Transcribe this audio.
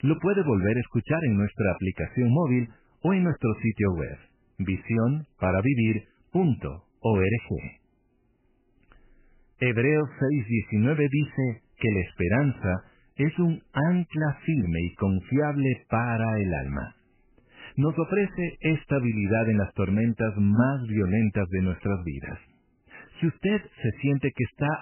lo puede volver a escuchar en nuestra aplicación móvil o en nuestro sitio web visionparavivir.org. Hebreos 6:19 dice que la esperanza es un ancla firme y confiable para el alma nos ofrece estabilidad en las tormentas más violentas de nuestras vidas. Si usted se siente que está